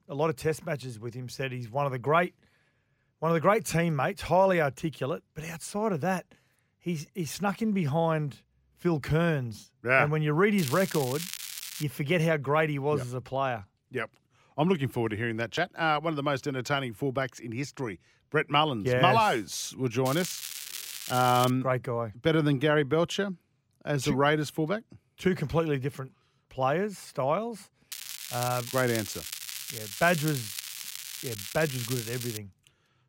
a lot of Test matches with him, said he's one of the great one of the great teammates. Highly articulate, but outside of that. He's, he's snuck in behind Phil Kearns. Yeah. And when you read his record, you forget how great he was yep. as a player. Yep. I'm looking forward to hearing that chat. Uh, one of the most entertaining fullbacks in history, Brett Mullins. Yes. Mullows will join us. Um, great guy. Better than Gary Belcher as two, a Raiders fullback? Two completely different players, styles. Um, great answer. Yeah Badger's, yeah, Badger's good at everything,